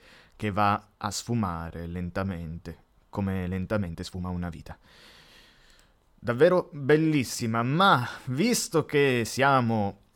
che va a sfumare lentamente, come lentamente sfuma una vita. Davvero bellissima, ma visto che siamo